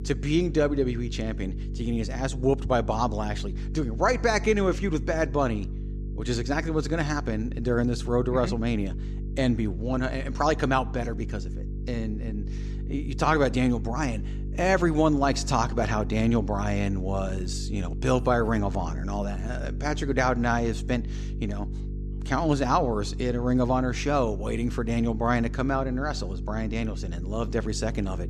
to being WWE champion to getting his ass whooped by Bob Lashley, doing right back into a feud with Bad Bunny, which is exactly what's gonna happen during this road to mm-hmm. WrestleMania. And be one and probably come out better because of it. And, and you talk about Daniel Bryan. Everyone likes to talk about how Daniel Bryan was, you know, built by a Ring of Honor and all that. Uh, Patrick O'Dowd and I have spent, you know, countless hours in a Ring of Honor show waiting for Daniel Bryan to come out and wrestle as Brian Danielson and loved every second of